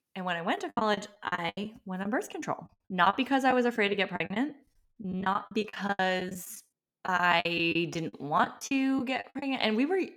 And when I went to college, I went on birth control. not because I was afraid to get pregnant, not because I didn't want to get pregnant and we were